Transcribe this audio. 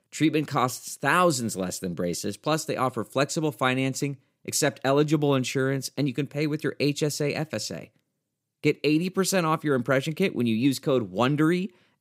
treatment costs thousands less than braces plus they offer flexible financing accept eligible insurance and you can pay with your hsa fsa Get 80% off your impression kit when you use code WONDERY